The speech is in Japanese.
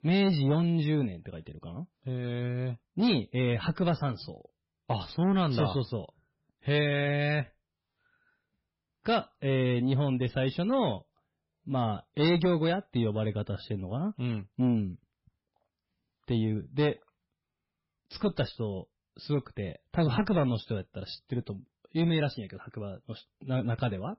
明治40年って書いてるかなえー。に、えー、白馬山荘あそ,うなんだそうそうそうへーがえが、ー、日本で最初のまあ営業小屋っていう呼ばれ方してるのかなうん、うん、っていうで作った人すごくて多分白馬の人やったら知ってると思う有名らしいんやけど白馬の中では